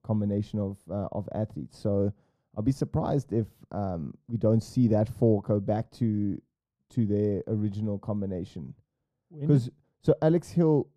combination of uh, of athletes so I'll be surprised if um, we don't see that four go back to to their original combination cuz is- so Alex Hill